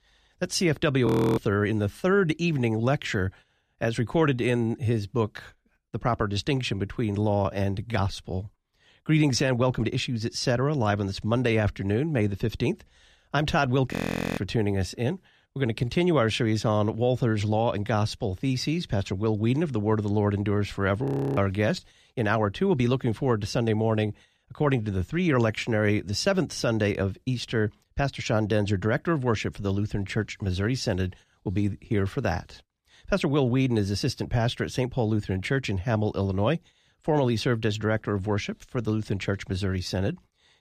That's CFW Walther in the third evening lecture as recorded in his book The Proper Distinction Between Law and Gospel. Greetings and welcome to Issues Etc. live on this Monday afternoon, May the 15th. I'm Todd Wilkin. for tuning us in. We're going to continue our series on Walther's Law and Gospel Theses. Pastor Will Whedon of The Word of the Lord Endures Forever our guest in hour two. We'll be looking forward to Sunday morning. According to the three year lectionary, the seventh Sunday of Easter, Pastor Sean Denzer, Director of Worship for the Lutheran Church Missouri Synod, will be here for that. Pastor Will Whedon is Assistant Pastor at St. Paul Lutheran Church in Hamill, Illinois formerly served as director of worship for the lutheran church missouri synod